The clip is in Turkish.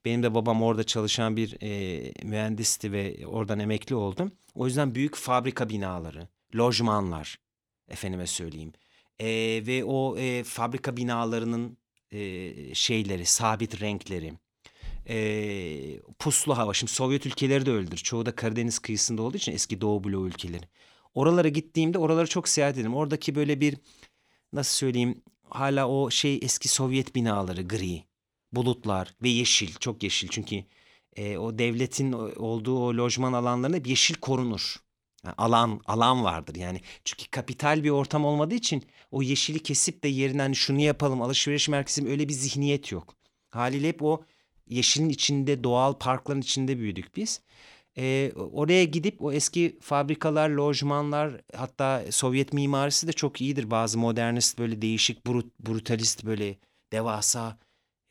Benim de babam orada çalışan bir e, mühendisti ve oradan emekli oldum. O yüzden büyük fabrika binaları, lojmanlar efendime söyleyeyim. Ee, ve o e, fabrika binalarının e, şeyleri, sabit renkleri. E, puslu hava şimdi Sovyet ülkeleri de öldür. Çoğu da Karadeniz kıyısında olduğu için eski Doğu Bloğu ülkeleri. Oralara gittiğimde oraları çok seyahat ettim. Oradaki böyle bir nasıl söyleyeyim? Hala o şey eski Sovyet binaları gri, bulutlar ve yeşil, çok yeşil. Çünkü e, o devletin olduğu o lojman alanlarında bir yeşil korunur alan alan vardır yani çünkü kapital bir ortam olmadığı için o yeşili kesip de yerinden hani şunu yapalım alışveriş merkezi öyle bir zihniyet yok. Halil hep o yeşilin içinde, doğal parkların içinde büyüdük biz. Ee, oraya gidip o eski fabrikalar, lojmanlar hatta Sovyet mimarisi de çok iyidir. Bazı modernist böyle değişik brutalist böyle devasa